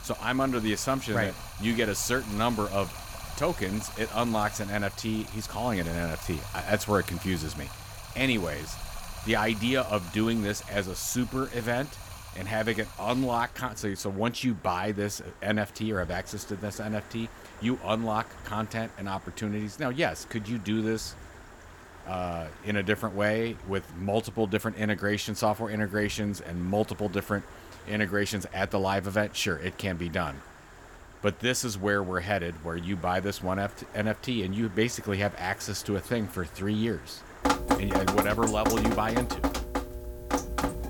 So I'm under the assumption right. that you get a certain number of tokens, it unlocks an NFT, he's calling it an NFT. That's where it confuses me. Anyways, the idea of doing this as a super event and having it unlock con- so, so once you buy this nft or have access to this nft you unlock content and opportunities now yes could you do this uh, in a different way with multiple different integration software integrations and multiple different integrations at the live event sure it can be done but this is where we're headed where you buy this one F- nft and you basically have access to a thing for three years And whatever level you buy into